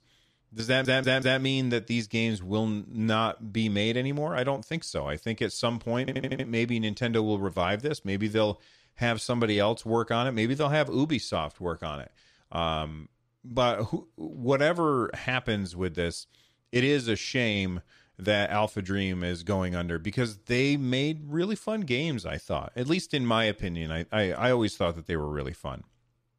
Does that mean that these games will not be made anymore? I don't think so. I think at some point, maybe Nintendo will revive this. Maybe they'll have somebody else work on it. Maybe they'll have Ubisoft work on it. Um, but wh- whatever happens with this, it is a shame that Alpha Dream is going under because they made really fun games, I thought. At least in my opinion, I, I, I always thought that they were really fun.